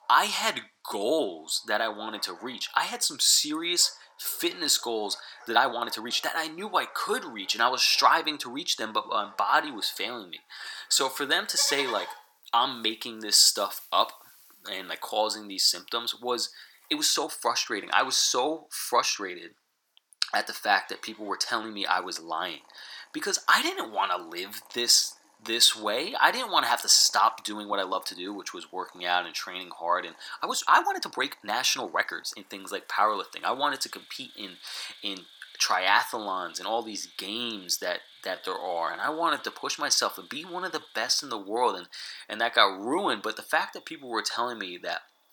I had goals that I wanted to reach. I had some serious fitness goals that I wanted to reach that I knew I could reach and I was striving to reach them, but my body was failing me. So for them to say, like, I'm making this stuff up and like causing these symptoms was, it was so frustrating. I was so frustrated at the fact that people were telling me I was lying because I didn't want to live this this way i didn't want to have to stop doing what i love to do which was working out and training hard and i was i wanted to break national records in things like powerlifting i wanted to compete in in triathlons and all these games that that there are and i wanted to push myself and be one of the best in the world and and that got ruined but the fact that people were telling me that